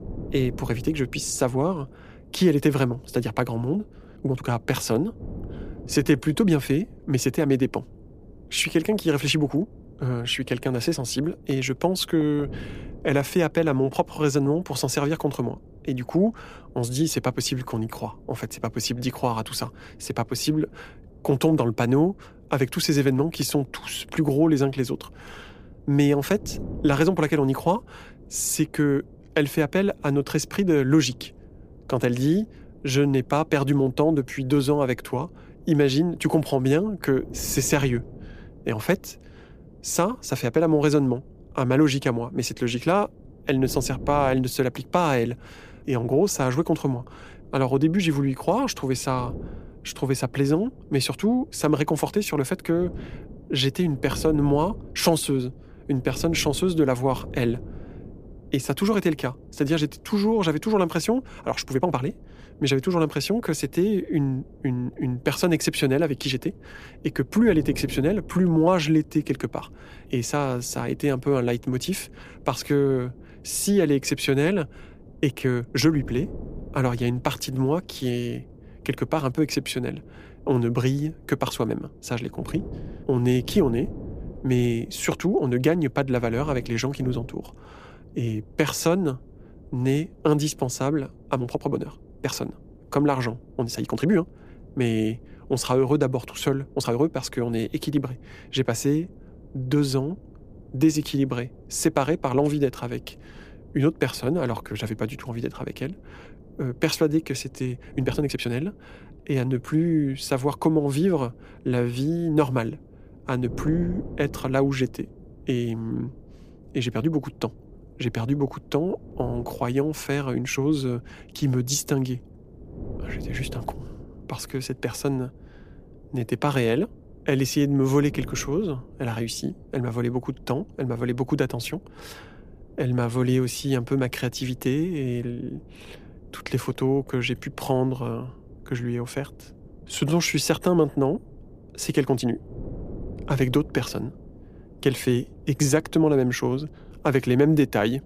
et pour éviter que je puisse savoir qui elle était vraiment, c'est-à-dire pas grand monde, ou en tout cas personne. C'était plutôt bien fait, mais c'était à mes dépens. Je suis quelqu'un qui réfléchit beaucoup, euh, je suis quelqu'un d'assez sensible, et je pense qu'elle a fait appel à mon propre raisonnement pour s'en servir contre moi. Et du coup, on se dit, c'est pas possible qu'on y croit. En fait, c'est pas possible d'y croire à tout ça. C'est pas possible qu'on tombe dans le panneau. Avec tous ces événements qui sont tous plus gros les uns que les autres, mais en fait, la raison pour laquelle on y croit, c'est que elle fait appel à notre esprit de logique. Quand elle dit, je n'ai pas perdu mon temps depuis deux ans avec toi, imagine, tu comprends bien que c'est sérieux. Et en fait, ça, ça fait appel à mon raisonnement, à ma logique à moi. Mais cette logique-là, elle ne s'en sert pas, elle ne se l'applique pas à elle. Et en gros, ça a joué contre moi. Alors au début, j'ai voulu y croire, je trouvais ça... Je trouvais ça plaisant, mais surtout, ça me réconfortait sur le fait que j'étais une personne, moi, chanceuse, une personne chanceuse de l'avoir, elle. Et ça a toujours été le cas. C'est-à-dire, j'étais toujours j'avais toujours l'impression, alors je pouvais pas en parler, mais j'avais toujours l'impression que c'était une, une, une personne exceptionnelle avec qui j'étais, et que plus elle était exceptionnelle, plus moi je l'étais quelque part. Et ça, ça a été un peu un leitmotiv, parce que si elle est exceptionnelle et que je lui plais, alors il y a une partie de moi qui est quelque part un peu exceptionnel on ne brille que par soi-même ça je l'ai compris on est qui on est mais surtout on ne gagne pas de la valeur avec les gens qui nous entourent et personne n'est indispensable à mon propre bonheur personne comme l'argent on, ça y contribue hein, mais on sera heureux d'abord tout seul on sera heureux parce qu'on est équilibré j'ai passé deux ans déséquilibré séparé par l'envie d'être avec une autre personne alors que j'avais pas du tout envie d'être avec elle euh, persuadé que c'était une personne exceptionnelle, et à ne plus savoir comment vivre la vie normale, à ne plus être là où j'étais. Et, et j'ai perdu beaucoup de temps. J'ai perdu beaucoup de temps en croyant faire une chose qui me distinguait. J'étais juste un con. Parce que cette personne n'était pas réelle. Elle essayait de me voler quelque chose. Elle a réussi. Elle m'a volé beaucoup de temps. Elle m'a volé beaucoup d'attention. Elle m'a volé aussi un peu ma créativité et... Toutes les photos que j'ai pu prendre, que je lui ai offertes. Ce dont je suis certain maintenant, c'est qu'elle continue avec d'autres personnes, qu'elle fait exactement la même chose, avec les mêmes détails,